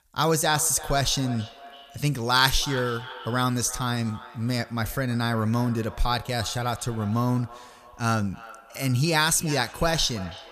I was asked this question. I think last year around this time, my, my friend and I, Ramon, did a podcast. Shout out to Ramon, um, and he asked me that question.